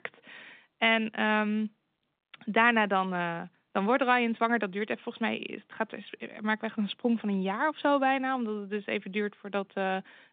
En um, daarna dan uh, dan wordt Ryan zwanger. Dat duurt even. volgens mij. Is het, gaat, het maakt echt een sprong van een jaar of zo bijna. Omdat het dus even duurt voordat uh,